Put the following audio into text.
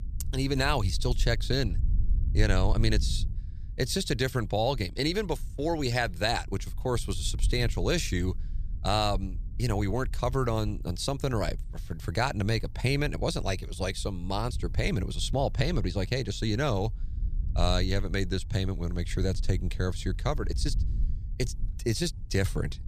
And even now he still checks in. You know, I mean it's it's just a different ball game. And even before we had that, which of course was a substantial issue, um, you know, we weren't covered on on something, or i would forgotten to make a payment. It wasn't like it was like some monster payment. It was a small payment, but he's like, Hey, just so you know, uh, you haven't made this payment. We want to make sure that's taken care of. So you're covered. It's just it's it's just different